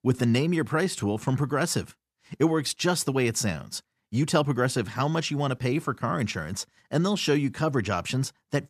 with the Name Your Price tool from Progressive. It works just the way it sounds. You tell Progressive how much you want to pay for car insurance, and they'll show you coverage options that